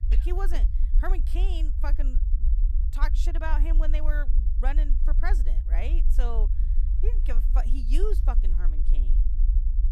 Like he wasn't Herman Cain fucking talked shit about him when they were running for president, right? So he didn't give a fuck. He used fucking Herman Cain